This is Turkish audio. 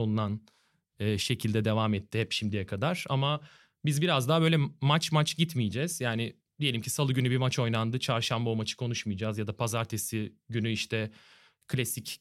olunan şekilde devam etti hep şimdiye kadar. Ama biz biraz daha böyle maç maç gitmeyeceğiz. Yani ...diyelim ki salı günü bir maç oynandı... ...çarşamba o maçı konuşmayacağız... ...ya da pazartesi günü işte... ...klasik